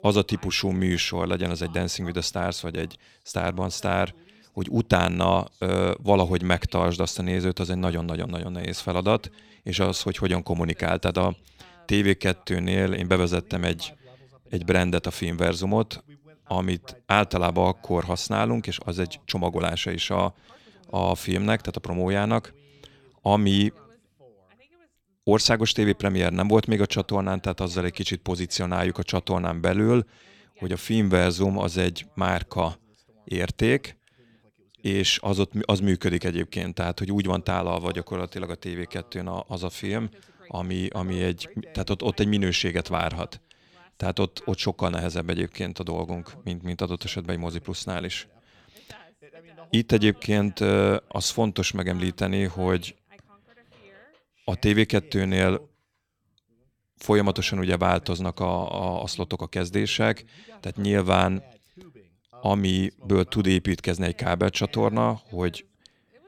az a típusú műsor legyen, az egy Dancing with the Stars vagy egy Starban Star, hogy utána uh, valahogy megtartsd azt a nézőt, az egy nagyon-nagyon-nagyon nehéz feladat, és az, hogy hogyan kommunikál. Tehát a TV2-nél én bevezettem egy, egy brendet, a filmverzumot, amit általában akkor használunk, és az egy csomagolása is a, a filmnek, tehát a promójának, ami országos TV premier nem volt még a csatornán, tehát azzal egy kicsit pozícionáljuk a csatornán belül, hogy a filmverzum az egy márka érték és az, ott, az, működik egyébként. Tehát, hogy úgy van tálalva gyakorlatilag a TV2-n a, az a film, ami, ami egy, tehát ott, ott egy minőséget várhat. Tehát ott, ott, sokkal nehezebb egyébként a dolgunk, mint, mint adott esetben egy mozi plusznál is. Itt egyébként az fontos megemlíteni, hogy a TV2-nél folyamatosan ugye változnak a, a szlotok, a kezdések, tehát nyilván amiből tud építkezni egy kábelcsatorna, hogy